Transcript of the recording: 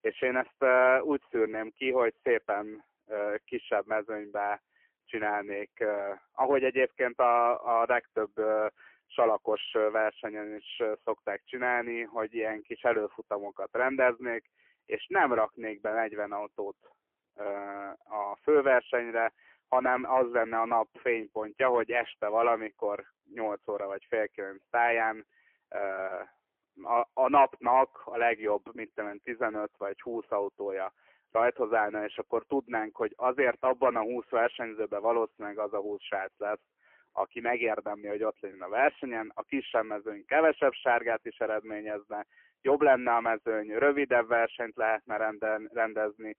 És én ezt uh, úgy szűrném ki, hogy szépen uh, kisebb mezőnybe csinálnék, uh, ahogy egyébként a, a legtöbb uh, salakos uh, versenyen is uh, szokták csinálni, hogy ilyen kis előfutamokat rendeznék, és nem raknék be 40 autót uh, a főversenyre, hanem az lenne a nap fénypontja, hogy este valamikor 8 óra vagy fél 9 táján... Uh, a napnak a legjobb, mint 15 vagy 20 autója rajthoz állna, és akkor tudnánk, hogy azért abban a 20 versenyzőben valószínűleg az a 20 srác lesz, aki megérdemli, hogy ott legyen a versenyen. A kisebb mezőny kevesebb sárgát is eredményezne, jobb lenne a mezőny, rövidebb versenyt lehetne rende- rendezni,